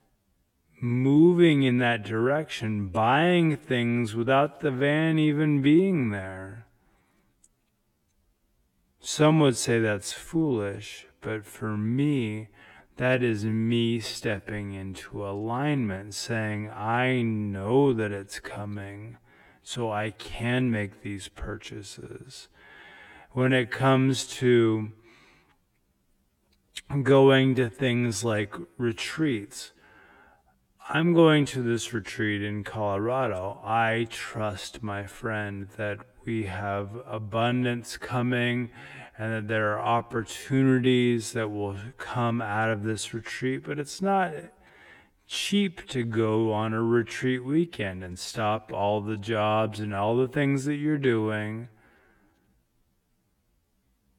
moving in that direction, buying things without the van even being there. Some would say that's foolish, but for me, that is me stepping into alignment, saying, I know that it's coming, so I can make these purchases. When it comes to going to things like retreats, I'm going to this retreat in Colorado. I trust my friend that we have abundance coming and that there are opportunities that will come out of this retreat, but it's not. Cheap to go on a retreat weekend and stop all the jobs and all the things that you're doing